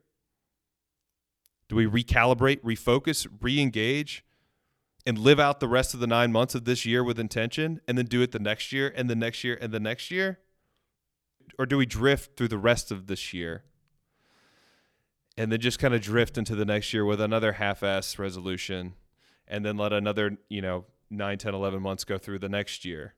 Do we recalibrate, refocus, reengage? and live out the rest of the nine months of this year with intention and then do it the next year and the next year and the next year or do we drift through the rest of this year and then just kind of drift into the next year with another half-ass resolution and then let another you know nine, 10, 11 months go through the next year